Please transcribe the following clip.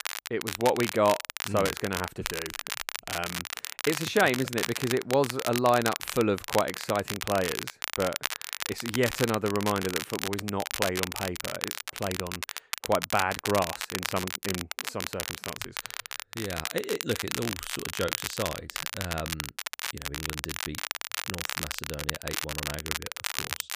It was what we got, so mm. it's going to have to do. Um, it's a shame, isn't it? Because it was a lineup full of quite exciting players, but. It's yet another reminder that football is not played on paper. It's played on quite bad grass in some in some circumstances. Yeah, it, it, look, it, all sort of jokes aside. Um, you know, England did beat North Macedonia eight-one on aggregate, of course,